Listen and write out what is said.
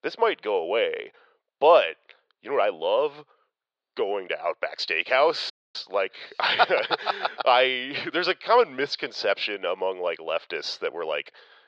this might go away, but you know what I love? Going to Outback Steakhouse, like I, I, there's a common misconception among like leftists that we're like,